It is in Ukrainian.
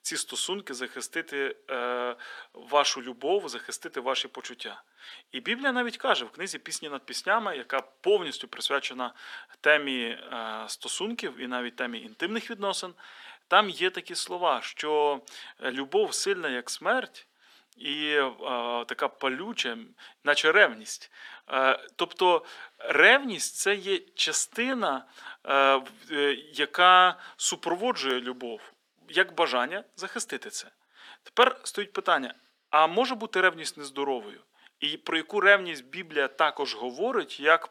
ці стосунки, захистити вашу любов, захистити ваші почуття. І Біблія навіть каже в книзі Пісні над піснями, яка повністю присвячена темі стосунків і навіть темі інтимних відносин, там є такі слова, що любов сильна як смерть і така палюча, наче ревність. Тобто ревність це є частина, яка супроводжує любов як бажання захистити це. Тепер стоїть питання: а може бути ревність нездоровою? І про яку ревність Біблія також говорить, як